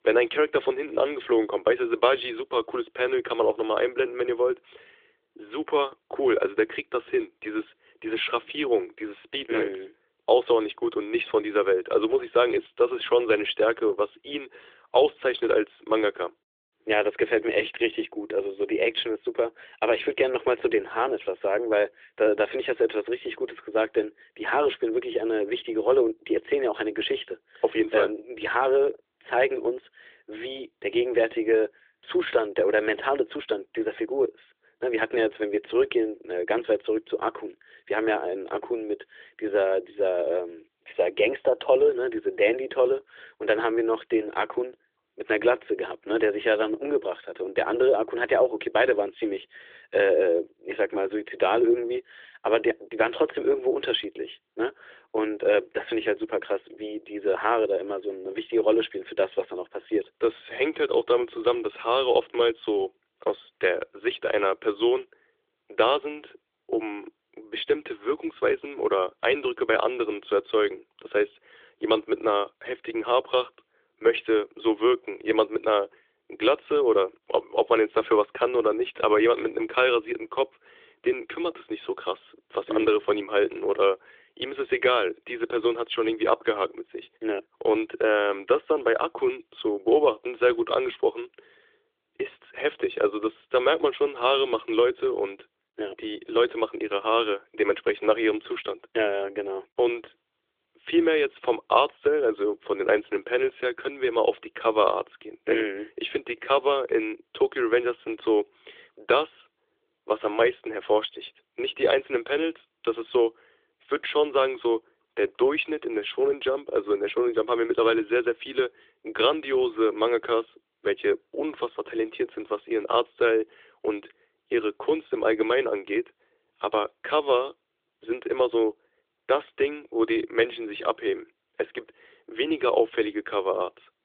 wenn ein Charakter von hinten angeflogen kommt, weißt du, super cooles Panel, kann man auch nochmal einblenden, wenn ihr wollt. Super cool. Also der kriegt das hin. Dieses, diese Schraffierung, dieses Speedniges. Mm. Außerordentlich gut und nicht von dieser Welt. Also muss ich sagen, ist, das ist schon seine Stärke, was ihn auszeichnet als Mangaka. Ja, das gefällt mir echt richtig gut. Also so die Action ist super. Aber ich würde gerne nochmal zu den Haaren etwas sagen, weil da, da finde ich, hast du etwas richtig Gutes gesagt, denn die Haare spielen wirklich eine wichtige Rolle und die erzählen ja auch eine Geschichte. Auf jeden Fall. Ähm, die Haare. Zeigen uns, wie der gegenwärtige Zustand der, oder der mentale Zustand dieser Figur ist. Ne? Wir hatten ja jetzt, wenn wir zurückgehen, ganz weit zurück zu Akun. Wir haben ja einen Akun mit dieser, dieser, dieser, ähm, dieser Gangster-Tolle, ne? diese Dandy-Tolle. Und dann haben wir noch den Akun. Mit einer Glatze gehabt, ne, der sich ja dann umgebracht hatte. Und der andere Akun hat ja auch, okay, beide waren ziemlich, äh, ich sag mal, suizidal irgendwie, aber der, die waren trotzdem irgendwo unterschiedlich. Ne? Und äh, das finde ich halt super krass, wie diese Haare da immer so eine wichtige Rolle spielen für das, was dann auch passiert. Das hängt halt auch damit zusammen, dass Haare oftmals so aus der Sicht einer Person da sind, um bestimmte Wirkungsweisen oder Eindrücke bei anderen zu erzeugen. Das heißt, jemand mit einer heftigen Haarpracht, möchte so wirken jemand mit einer Glatze oder ob man jetzt dafür was kann oder nicht aber jemand mit einem kahl rasierten Kopf den kümmert es nicht so krass was andere von ihm halten oder ihm ist es egal diese Person hat schon irgendwie abgehakt mit sich ja. und ähm, das dann bei Akun zu beobachten sehr gut angesprochen ist heftig also das da merkt man schon Haare machen Leute und ja. die Leute machen ihre Haare dementsprechend nach ihrem Zustand Ja, ja genau und Vielmehr jetzt vom Artstyle, also von den einzelnen Panels her, können wir immer auf die Cover-Arts gehen. Mhm. Denn ich finde, die Cover in Tokyo Revengers sind so das, was am meisten hervorsticht. Nicht die einzelnen Panels, das ist so, ich würde schon sagen, so der Durchschnitt in der Shonen Jump. Also in der Shonen Jump haben wir mittlerweile sehr, sehr viele grandiose Mangakas, welche unfassbar talentiert sind, was ihren Artstyle und ihre Kunst im Allgemeinen angeht. Aber Cover sind immer so. Das Ding, wo die Menschen sich abheben. Es gibt weniger auffällige Coverarts.